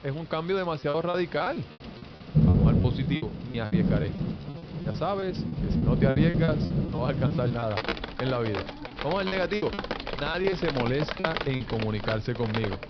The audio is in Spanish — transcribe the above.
Es un cambio demasiado radical. Vamos al positivo. Ni arriesgaré. Y ya sabes que si no te arriesgas, no vas a alcanzar nada en la vida. Vamos al negativo. Nadie se molesta en comunicarse conmigo.